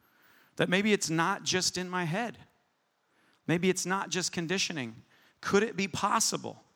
That maybe it's not just in my head. Maybe it's not just conditioning. Could it be possible